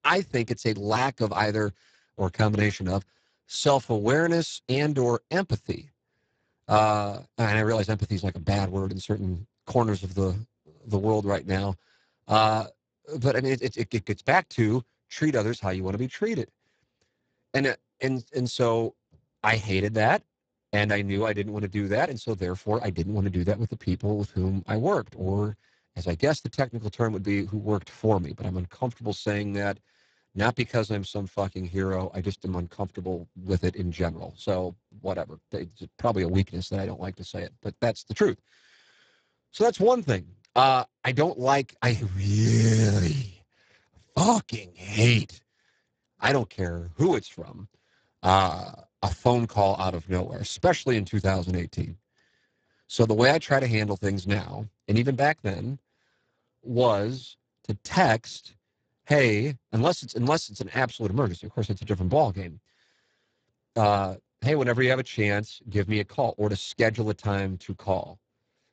I think it's a lack of either, or a combination of self awareness and or empathy. Uh, And I realize empathy is like a bad word in certain corners of the the world right now. Uh, but I mean, it, it, it gets back to treat others how you want to be treated. And, and and so I hated that, and I knew I didn't want to do that. and so therefore, I didn't want to do that with the people with whom I worked. or, as I guess, the technical term would be who worked for me, But I'm uncomfortable saying that not because I'm some fucking hero, I just am uncomfortable with it in general. So whatever. it's probably a weakness that I don't like to say it, but that's the truth. So that's one thing. Uh, I don't like. I really fucking hate. I don't care who it's from. Uh, a phone call out of nowhere, especially in 2018. So the way I try to handle things now, and even back then, was to text, "Hey, unless it's unless it's an absolute emergency." Of course, it's a different ball game. Uh, hey, whenever you have a chance, give me a call, or to schedule a time to call,